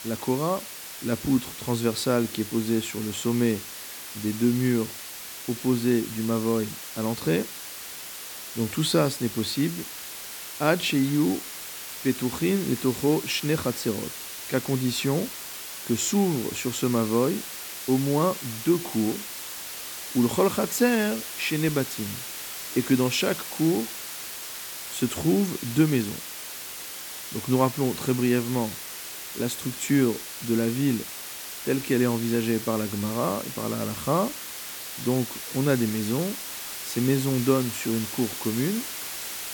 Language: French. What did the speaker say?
la kora, la poutre transversale qui est posée sur le sommet des deux murs opposés du mavoï à l'entrée. Donc tout ça, ce n'est possible. Qu'à condition que s'ouvrent sur ce Mavoy au moins deux cours, et que dans chaque cour se trouvent deux maisons. Donc nous rappelons très brièvement la structure de la ville telle qu'elle est envisagée par la Gemara et par la Halacha. Donc on a des maisons ces maisons donnent sur une cour commune.